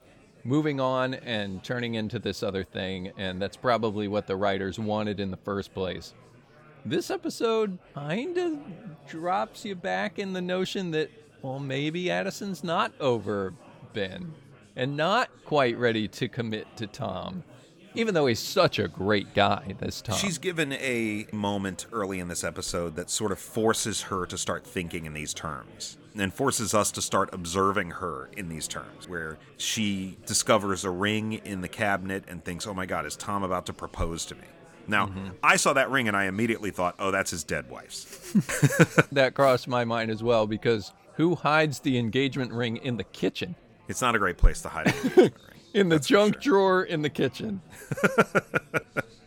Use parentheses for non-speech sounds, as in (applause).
moving on and turning into this other thing. And that's probably what the writers wanted in the first place. This episode kind of drops you back in the notion that, well, maybe Addison's not over Ben and not quite ready to commit to Tom. Even though he's such a great guy, this time. She's given a moment early in this episode that sort of forces her to start thinking in these terms and forces us to start observing her in these terms, where she discovers a ring in the cabinet and thinks, oh my God, is Tom about to propose to me? Now, mm-hmm. I saw that ring and I immediately thought, oh, that's his dead wife's. (laughs) (laughs) that crossed my mind as well, because who hides the engagement ring in the kitchen? It's not a great place to hide in the, basement, right? (laughs) in the junk sure. drawer in the kitchen. (laughs)